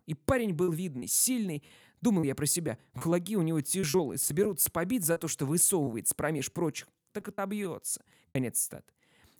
И парень был видный, сильный. Думал я про себя. Кулаки у него тяжелые. Соберутся побить за то, что высовывается промеж прочих. Так отобьется. Конец стат.